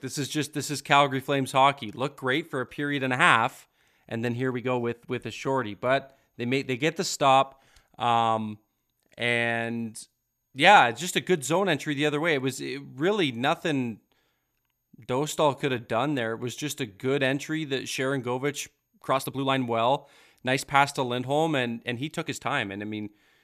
this is just this is calgary flames hockey look great for a period and a half and then here we go with with a shorty but they made they get the stop um and yeah it's just a good zone entry the other way it was it really nothing dostal could have done there it was just a good entry that sharon Govich crossed the blue line well nice pass to lindholm and and he took his time and i mean